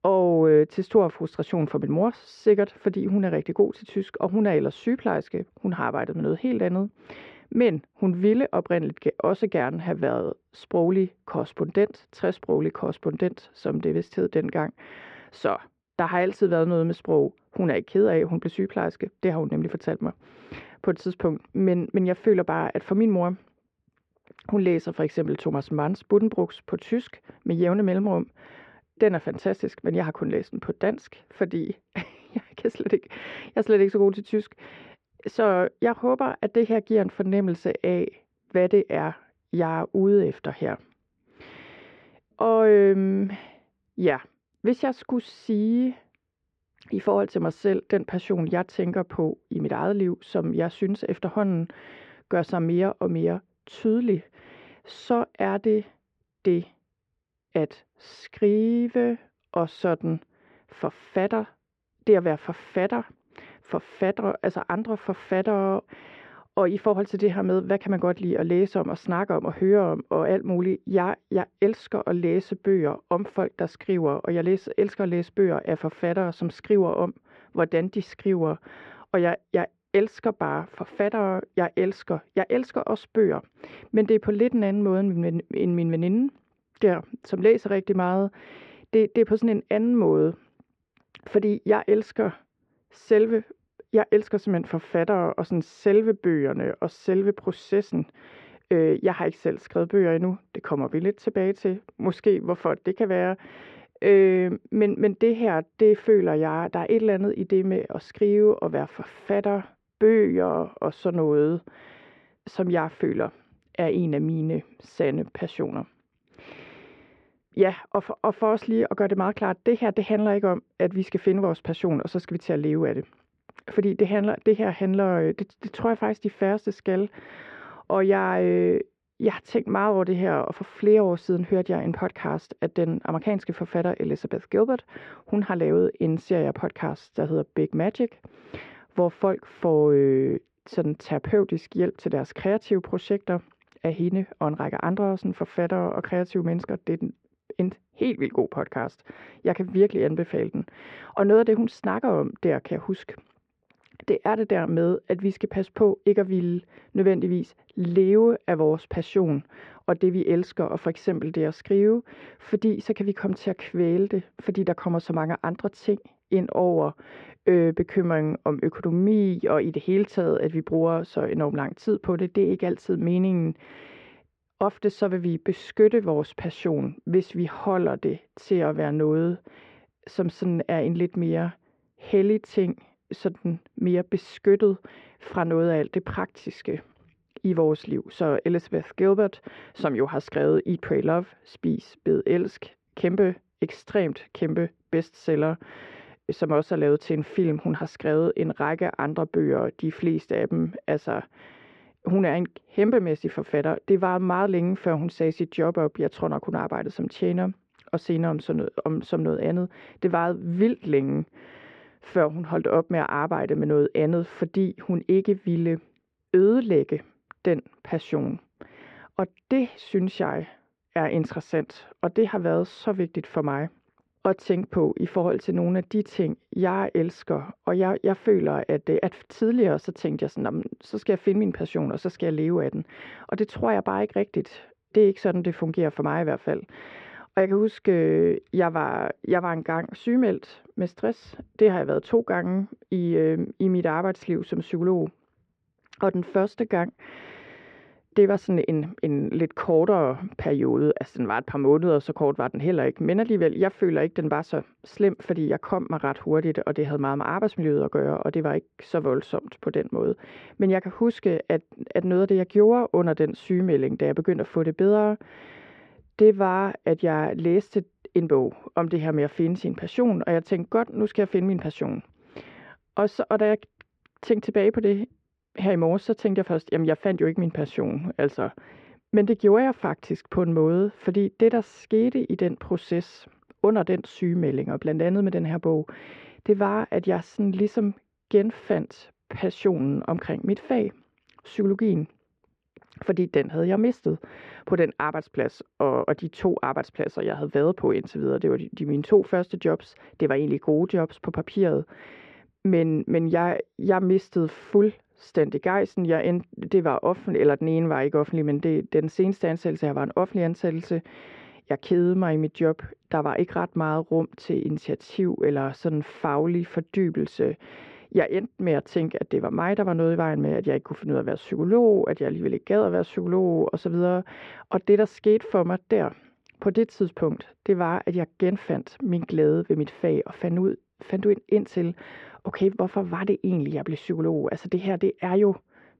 Og til stor frustration for min mor, sikkert, fordi hun er rigtig god til tysk, og hun er ellers sygeplejerske. Hun har arbejdet med noget helt andet. Men hun ville oprindeligt også gerne have været sproglig korrespondent, sproglig korrespondent, som det vidste dengang. Så der har altid været noget med sprog. Hun er ikke ked af, hun bliver sygeplejerske. Det har hun nemlig fortalt mig på et tidspunkt. Men, men jeg føler bare, at for min mor, hun læser for eksempel Thomas Manns Buddenbrooks på tysk med jævne mellemrum. Den er fantastisk, men jeg har kun læst den på dansk, fordi jeg, kan slet ikke, jeg er slet ikke så god til tysk. Så jeg håber, at det her giver en fornemmelse af, hvad det er, jeg er ude efter her. Og øhm, ja, hvis jeg skulle sige i forhold til mig selv, den person jeg tænker på i mit eget liv, som jeg synes efterhånden gør sig mere og mere tydelig, så er det det at skrive og sådan forfatter. Det at være forfatter, forfatter, altså andre forfattere. Og i forhold til det her med, hvad kan man godt lide at læse om og snakke om og høre om og alt muligt. Jeg, jeg elsker at læse bøger om folk, der skriver. Og jeg elsker at læse bøger af forfattere, som skriver om, hvordan de skriver. Og jeg, jeg, elsker bare forfattere. Jeg elsker, jeg elsker også bøger. Men det er på lidt en anden måde end min veninde, der, som læser rigtig meget. Det, det er på sådan en anden måde. Fordi jeg elsker selve jeg elsker simpelthen forfatter og sådan selve bøgerne og selve processen. Jeg har ikke selv skrevet bøger endnu, det kommer vi lidt tilbage til, måske hvorfor det kan være. Men det her, det føler jeg, der er et eller andet i det med at skrive og være forfatter, bøger og sådan noget, som jeg føler er en af mine sande passioner. Ja, og for os lige at gøre det meget klart, det her det handler ikke om, at vi skal finde vores passion og så skal vi til at leve af det. Fordi det, handler, det her handler, det, det tror jeg faktisk, de færreste skal. Og jeg, jeg har tænkt meget over det her, og for flere år siden hørte jeg en podcast af den amerikanske forfatter Elizabeth Gilbert. Hun har lavet en serie af podcasts, der hedder Big Magic, hvor folk får øh, sådan terapeutisk hjælp til deres kreative projekter af hende og en række andre forfattere og kreative mennesker. Det er en, en helt vildt god podcast. Jeg kan virkelig anbefale den. Og noget af det, hun snakker om, der kan jeg huske, det er det der med, at vi skal passe på ikke at ville nødvendigvis leve af vores passion og det, vi elsker, og for eksempel det at skrive, fordi så kan vi komme til at kvæle det, fordi der kommer så mange andre ting ind over øh, bekymringen om økonomi og i det hele taget, at vi bruger så enormt lang tid på det. Det er ikke altid meningen. Ofte så vil vi beskytte vores passion, hvis vi holder det til at være noget, som sådan er en lidt mere hellig ting sådan mere beskyttet fra noget af alt det praktiske i vores liv. Så Elizabeth Gilbert, som jo har skrevet Eat, Pray, Love, Spis, Bed, Elsk, kæmpe, ekstremt kæmpe bestseller, som også er lavet til en film. Hun har skrevet en række andre bøger, de fleste af dem. Altså, hun er en kæmpemæssig forfatter. Det var meget længe før hun sagde sit job op. Jeg tror nok, hun arbejdede som tjener, og senere om som noget andet. Det var vildt længe før hun holdt op med at arbejde med noget andet, fordi hun ikke ville ødelægge den passion. Og det synes jeg er interessant, og det har været så vigtigt for mig at tænke på i forhold til nogle af de ting, jeg elsker. Og jeg, jeg føler, at, at tidligere så tænkte jeg sådan, at så skal jeg finde min passion, og så skal jeg leve af den. Og det tror jeg bare ikke rigtigt. Det er ikke sådan, det fungerer for mig i hvert fald. Og jeg kan huske, at jeg var, jeg var en gang sygemeldt med stress. Det har jeg været to gange i, øh, i mit arbejdsliv som psykolog. Og den første gang, det var sådan en, en lidt kortere periode. Altså, den var et par måneder, så kort var den heller ikke. Men alligevel, jeg føler ikke, at den var så slem, fordi jeg kom mig ret hurtigt, og det havde meget med arbejdsmiljøet at gøre, og det var ikke så voldsomt på den måde. Men jeg kan huske, at, at noget af det, jeg gjorde under den sygemelding, da jeg begyndte at få det bedre, det var, at jeg læste en bog om det her med at finde sin passion, og jeg tænkte, godt, nu skal jeg finde min passion. Og, så, og da jeg tænkte tilbage på det her i morgen, så tænkte jeg først, jamen jeg fandt jo ikke min passion, altså. Men det gjorde jeg faktisk på en måde, fordi det, der skete i den proces under den sygemelding, og blandt andet med den her bog, det var, at jeg sådan ligesom genfandt passionen omkring mit fag, psykologien fordi den havde jeg mistet på den arbejdsplads og, og de to arbejdspladser jeg havde været på indtil videre det var de, de mine to første jobs det var egentlig gode jobs på papiret men, men jeg jeg mistede fuldstændig gejsen. jeg det var offentlig eller den ene var ikke offentlig men det, den seneste ansættelse jeg var en offentlig ansættelse jeg kædede mig i mit job. Der var ikke ret meget rum til initiativ eller sådan faglig fordybelse. Jeg endte med at tænke, at det var mig, der var noget i vejen med, at jeg ikke kunne finde ud af at være psykolog, at jeg alligevel ikke gad at være psykolog, osv. Og, og det, der skete for mig der, på det tidspunkt, det var, at jeg genfandt min glæde ved mit fag og fandt ud fandt ud ind til, okay, hvorfor var det egentlig, at jeg blev psykolog? Altså, det her, det er jo